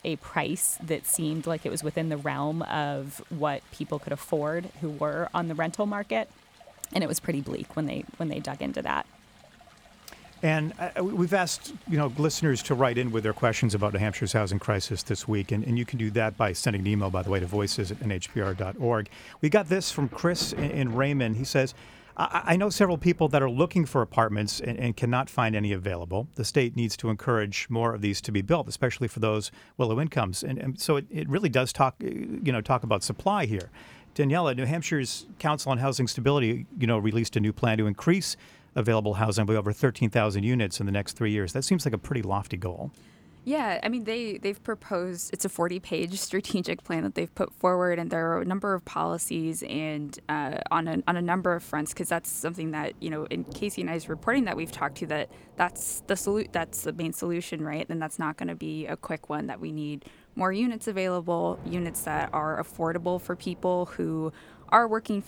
a price that seemed like it was within the realm of what people could afford who were on the rental market and it was pretty bleak when they when they dug into that and we've asked, you know, listeners to write in with their questions about New Hampshire's housing crisis this week. And, and you can do that by sending an email, by the way, to Voices at NHPR.org. We got this from Chris in Raymond. He says, I, I know several people that are looking for apartments and, and cannot find any available. The state needs to encourage more of these to be built, especially for those low incomes. And, and so it, it really does talk, you know, talk about supply here. Daniela, New Hampshire's Council on Housing Stability, you know, released a new plan to increase available housing over 13000 units in the next three years that seems like a pretty lofty goal yeah i mean they, they've they proposed it's a 40 page strategic plan that they've put forward and there are a number of policies and uh, on, a, on a number of fronts because that's something that you know in casey and i's reporting that we've talked to that that's the solu- that's the main solution right and that's not going to be a quick one that we need more units available units that are affordable for people who are working